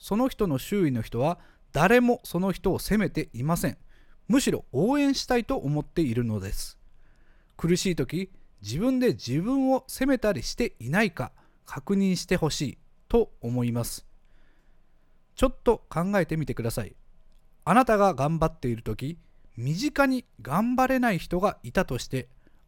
その人の周囲の人は誰もその人を責めていませんむしろ応援したいと思っているのです苦しい時自分で自分を責めたりしていないか確認してほしいと思いますちょっと考えてみてくださいあなたが頑張っている時身近に頑張れない人がいたとして